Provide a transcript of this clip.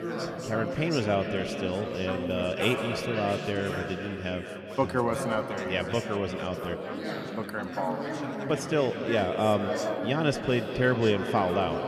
Cameron Payne was out there still, and uh, Aiton was still out there, but they didn't have Booker um, wasn't out there. Either. Yeah, Booker wasn't out there. Booker and Paul were out there, but yeah. still, yeah. Um, Giannis played terribly and fouled out.